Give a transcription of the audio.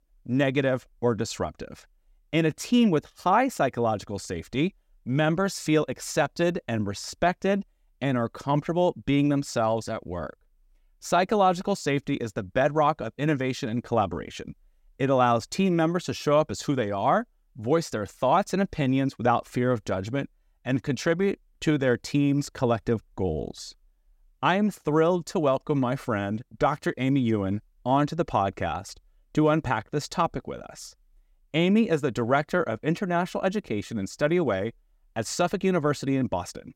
negative, or disruptive. In a team with high psychological safety, members feel accepted and respected and are comfortable being themselves at work. Psychological safety is the bedrock of innovation and collaboration. It allows team members to show up as who they are, voice their thoughts and opinions without fear of judgment, and contribute to their team's collective goals. I am thrilled to welcome my friend, Dr. Amy Ewan, onto the podcast to unpack this topic with us. Amy is the Director of International Education and Study Away at Suffolk University in Boston.